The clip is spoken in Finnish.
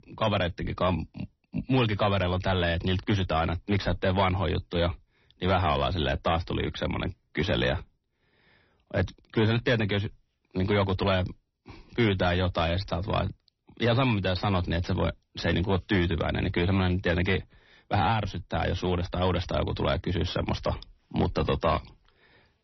kavereittenkin, kavereilla on tälleen, että niiltä kysytään aina, että miksi sä et tee vanhoja juttuja, niin vähän ollaan silleen, että taas tuli yksi semmoinen kyseliä. Että kyllä se nyt tietenkin, niin kun joku tulee pyytää jotain ja sitten sä oot vaan, ihan sama mitä sanot, niin että se, voi, se ei niinku ole tyytyväinen. Niin kyllä semmoinen tietenkin vähän ärsyttää, jo uudestaan uudestaan joku tulee kysyä semmoista, mutta tota,